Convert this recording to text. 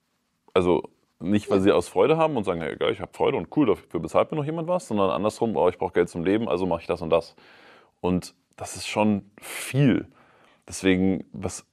Also nicht weil sie aus Freude haben und sagen egal, hey, ich habe Freude und cool dafür bezahlt mir noch jemand was sondern andersrum aber oh, ich brauche Geld zum Leben also mache ich das und das und das ist schon viel deswegen was